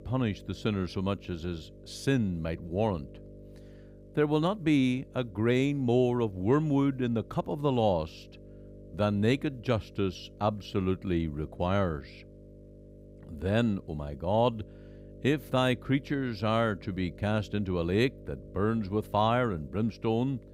punish the sinner so much as his sin might warrant. There will not be a grain more of wormwood in the cup of the lost than naked justice absolutely requires. Then, O oh my God, if thy creatures are to be cast into a lake that burns with fire and brimstone,